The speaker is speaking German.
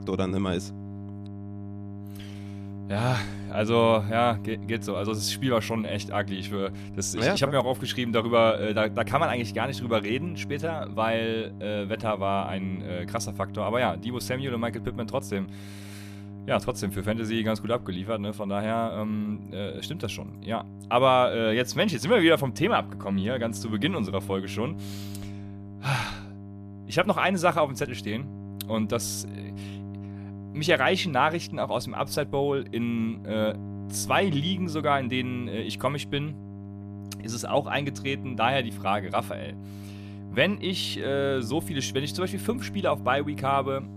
dann immer ist. Ja, also ja, geht, geht so. Also das Spiel war schon echt arglich. Ich, ich, ich habe mir auch aufgeschrieben darüber. Da, da kann man eigentlich gar nicht drüber reden später, weil äh, Wetter war ein äh, krasser Faktor. Aber ja, Divo, Samuel und Michael Pittman trotzdem. Ja, trotzdem für Fantasy ganz gut abgeliefert. Ne? Von daher ähm, äh, stimmt das schon. Ja, aber äh, jetzt Mensch, jetzt sind wir wieder vom Thema abgekommen hier, ganz zu Beginn unserer Folge schon. Ich habe noch eine Sache auf dem Zettel stehen und das. Mich erreichen Nachrichten auch aus dem Upside Bowl in äh, zwei Ligen, sogar in denen äh, ich komme, ist es auch eingetreten. Daher die Frage, Raphael: Wenn ich äh, so viele, wenn ich zum Beispiel fünf Spiele auf By-Week habe